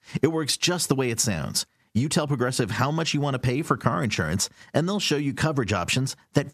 It works just the way it sounds. You tell Progressive how much you want to pay for car insurance, and they'll show you coverage options that